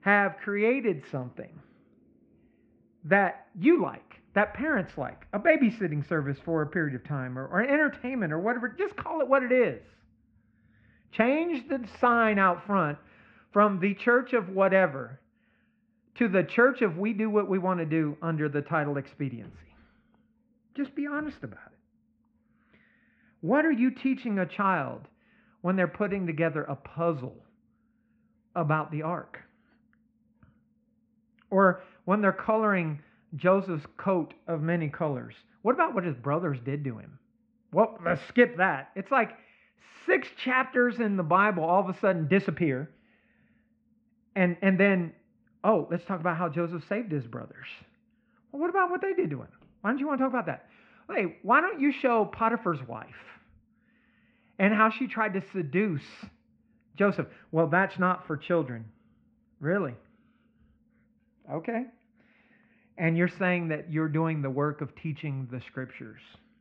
have created something that you like, that parents like, a babysitting service for a period of time or an entertainment or whatever, just call it what it is. Change the sign out front from the church of whatever to the church of we do what we want to do under the title Expediency. Just be honest about it. What are you teaching a child when they're putting together a puzzle? About the ark. Or when they're coloring Joseph's coat of many colors, what about what his brothers did to him? Well, let's skip that. It's like six chapters in the Bible all of a sudden disappear. And, and then, oh, let's talk about how Joseph saved his brothers. Well, what about what they did to him? Why don't you wanna talk about that? Hey, why don't you show Potiphar's wife and how she tried to seduce? Joseph, well, that's not for children. Really? Okay. And you're saying that you're doing the work of teaching the scriptures.